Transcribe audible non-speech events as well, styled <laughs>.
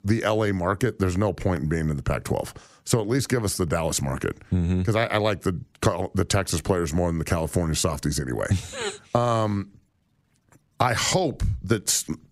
the LA market, there's no point in being in the Pac 12. So, at least give us the Dallas market because mm-hmm. I, I like the the Texas players more than the California Softies, anyway. <laughs> um, I hope that